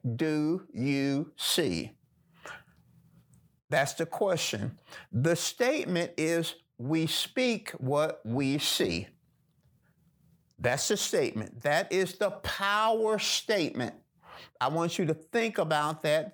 do you see? That's the question. The statement is we speak what we see. That's the statement. That is the power statement. I want you to think about that